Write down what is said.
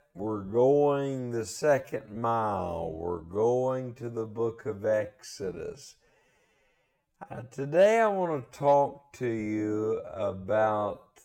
We're going the second mile, we're going to the book of Exodus. Uh, today, I want to talk to you about